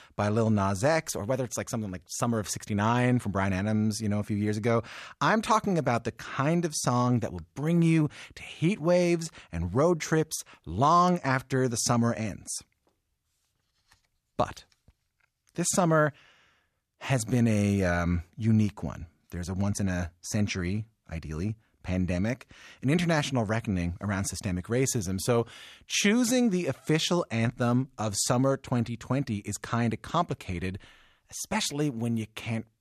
by Lil Nas X, or whether it's like something like "Summer of '69" from Brian Adams, you know, a few years ago, I'm talking about the kind of song that will bring you to heat waves and road trips long after the summer ends. But this summer has been a um, unique one. There's a once in a century, ideally. Pandemic, an international reckoning around systemic racism. So, choosing the official anthem of summer 2020 is kind of complicated, especially when you can't